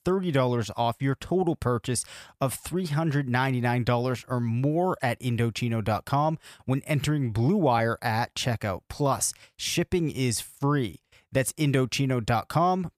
$30 off your total purchase of $399 or more at Indochino.com when entering BlueWire at checkout. Plus, shipping is free. That's indochino.com